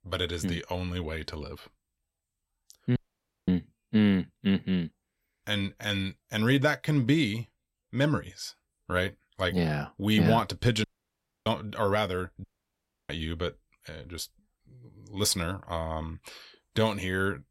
but it is mm-hmm. the only way to live. Mm-hmm. And and and read that can be memories, right? Like yeah, we yeah. want to pigeonhole, don't, or rather, hear—not you, but uh, just listener. Um, don't hear